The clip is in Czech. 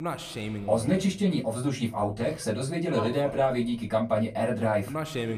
O znečištění ovzduší v autech se dozvěděli lidé právě díky kampani AirDrive.